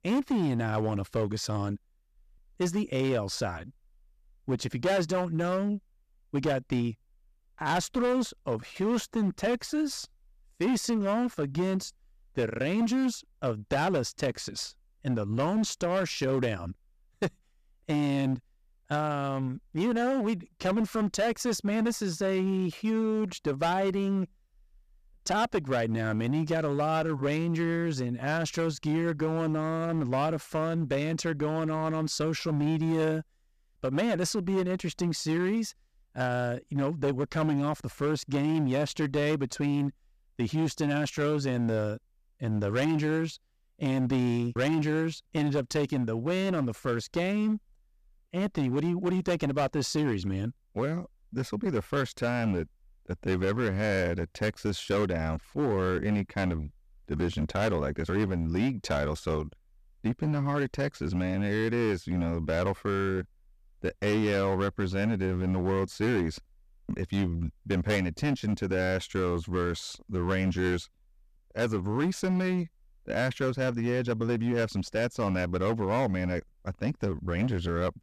Anthony and I want to focus on is the AL side, which, if you guys don't know, we got the Astros of Houston, Texas, facing off against the Rangers of Dallas, Texas in the Lone Star Showdown. and, um, you know, we coming from Texas, man, this is a huge dividing topic right now. I mean, you got a lot of Rangers and Astros gear going on, a lot of fun banter going on on social media, but man, this will be an interesting series. Uh, you know they were coming off the first game yesterday between the Houston Astros and the and the Rangers and the Rangers ended up taking the win on the first game anthony what do you what are you thinking about this series, man? Well, this will be the first time that that they've ever had a Texas showdown for any kind of division title like this or even league title so deep in the heart of Texas, man there it is you know the battle for the AL representative in the world series if you've been paying attention to the Astros versus the Rangers as of recently the Astros have the edge i believe you have some stats on that but overall man i, I think the Rangers are up